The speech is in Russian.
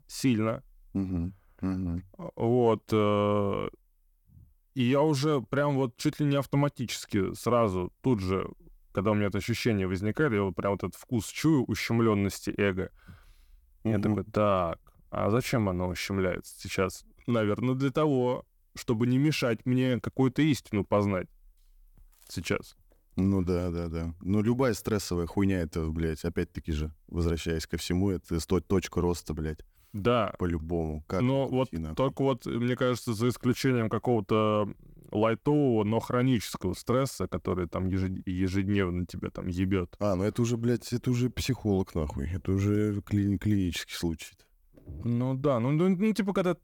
сильно. Mm-hmm. Mm-hmm. Вот. Э, и я уже прям вот чуть ли не автоматически сразу тут же, когда у меня это ощущение возникает, я вот прям вот этот вкус чую ущемленности эго. Mm-hmm. Я думаю, так. А зачем оно ущемляется сейчас? Наверное, для того, чтобы не мешать мне какую-то истину познать сейчас. Ну да, да, да. Но ну, любая стрессовая хуйня, это, блядь, опять-таки же, возвращаясь ко всему, это стоит точка роста, блядь. Да. По-любому. Как но мне, вот иди, только вот, мне кажется, за исключением какого-то лайтового, но хронического стресса, который там ежедневно тебя там ебет. А, ну это уже, блядь, это уже психолог, нахуй. Это уже кли- клинический случай. Ну, да. Ну, ну типа, когда,